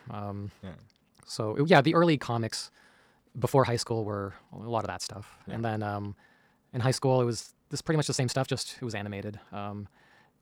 Um, yeah. So it, yeah, the early comics before high school were a lot of that stuff, yeah. and then um, in high school it was. This pretty much the same stuff just it was animated um,